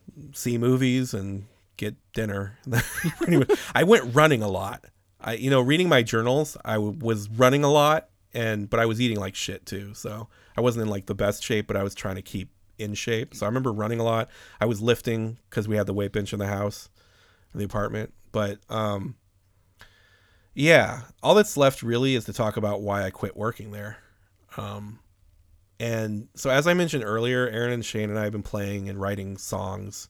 see movies and get dinner. anyway, I went running a lot. I you know, reading my journals, I w- was running a lot and but I was eating like shit too. So, I wasn't in like the best shape, but I was trying to keep in shape. So, I remember running a lot. I was lifting cuz we had the weight bench in the house in the apartment, but um yeah, all that's left really is to talk about why I quit working there. Um, and so as I mentioned earlier, Aaron and Shane and I have been playing and writing songs